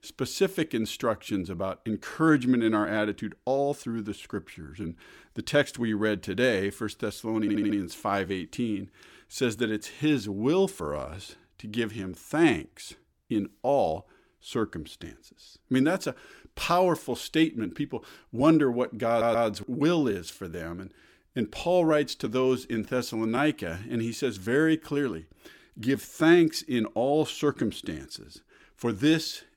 specific instructions about encouragement in our attitude all through the scriptures. and the text we read today, 1 thessalonians 5.18, says that it's his will for us to give him thanks in all circumstances. I mean that's a powerful statement. People wonder what God's will is for them. And and Paul writes to those in Thessalonica, and he says very clearly, Give thanks in all circumstances, for this